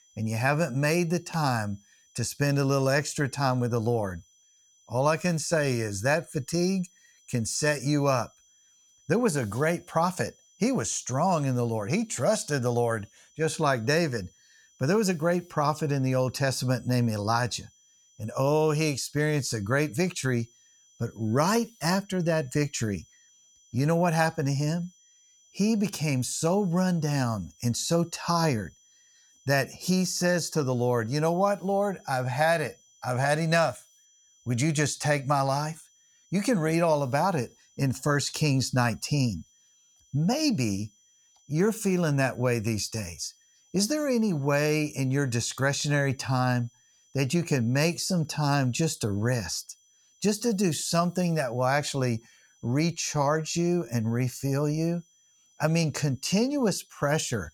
And you haven't made the time to spend a little extra time with the Lord. All I can say is that fatigue can set you up. There was a great prophet. He was strong in the Lord, he trusted the Lord, just like David. But there was a great prophet in the Old Testament named Elijah. And oh, he experienced a great victory. But right after that victory, you know what happened to him? He became so run down and so tired that he says to the lord you know what lord i've had it i've had enough would you just take my life you can read all about it in first kings 19 maybe you're feeling that way these days is there any way in your discretionary time that you can make some time just to rest just to do something that will actually recharge you and refill you i mean continuous pressure